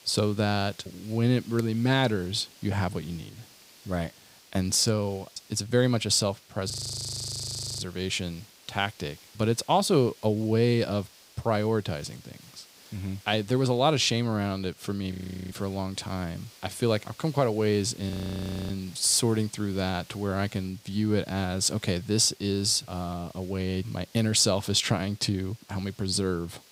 so that when it really matters, you have what you need. Right. And so it's very much a self preservation tactic, but it's also a way of prioritizing things. Mm-hmm. I, there was a lot of shame around it for me for a long time. I feel like I've come quite a ways in sorting through that to where I can view it as okay, this is uh, a way my inner self is trying to help me preserve